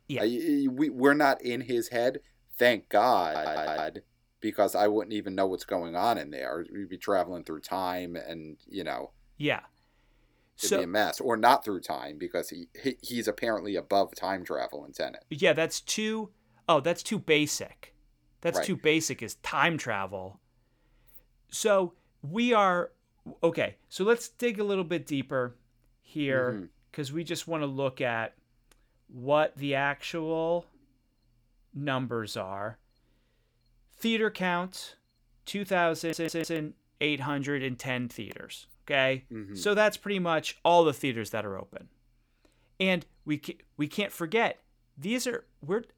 Yeah. I, we we're not in his head. Thank God, because I wouldn't even know what's going on in there. We'd be traveling through time, and you know. Yeah. To so, be a mess or not through time because he, he he's apparently above time travel intent yeah that's too oh that's too basic that's right. too basic is time travel so we are okay so let's dig a little bit deeper here because mm-hmm. we just want to look at what the actual numbers are theater counts 2810 theaters Okay. Mm-hmm. So that's pretty much all the theaters that are open. And we, ca- we can't forget, these are, we're,